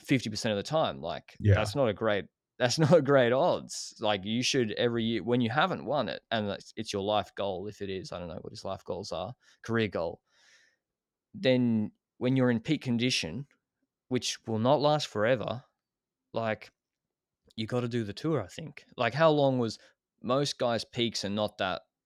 50 percent of the time. Like, yeah. that's not a great. That's not great odds. Like, you should every year, when you haven't won it, and it's your life goal, if it is, I don't know what his life goals are, career goal. Then, when you're in peak condition, which will not last forever, like, you got to do the tour, I think. Like, how long was most guys' peaks and not that,